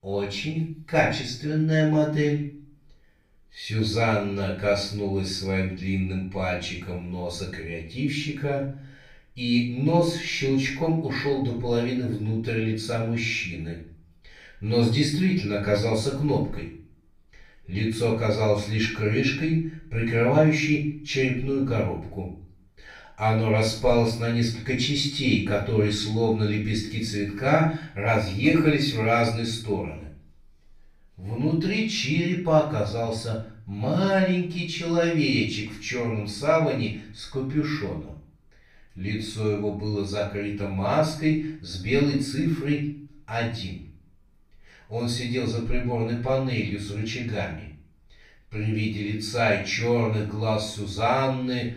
Очень качественная модель. Сюзанна коснулась своим длинным пальчиком носа креативщика, и нос щелчком ушел до половины внутрь лица мужчины. Нос действительно оказался кнопкой. Лицо оказалось лишь крышкой, прикрывающей черепную коробку. Оно распалось на несколько частей, которые, словно лепестки цветка, разъехались в разные стороны. Внутри черепа оказался маленький человечек в черном саване с капюшоном. Лицо его было закрыто маской с белой цифрой один. Он сидел за приборной панелью с рычагами. При виде лица и черных глаз Сюзанны